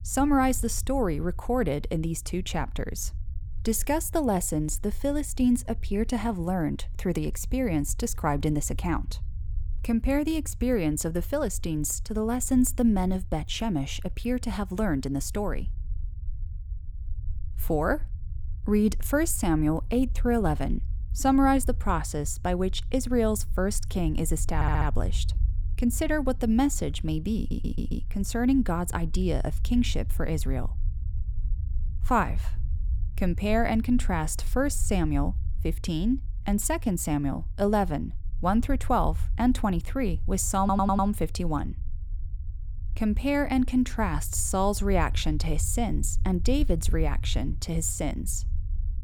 Summarize the story recorded in these two chapters. Discuss the lessons the Philistines appear to have learned through the experience described in this account. Compare the experience of the Philistines to the lessons the men of Beth Shemesh appear to have learned in the story. 4. read 1 samuel 8 through 11. summarize the process by which israel's first king is established. consider what the message may be concerning god's idea of kingship for israel. 5. compare and contrast 1 samuel 15 and 2 samuel 11, 1 through 12 and 23 with psalm 51. compare and contrast saul's reaction to his sins and david's reaction to his sins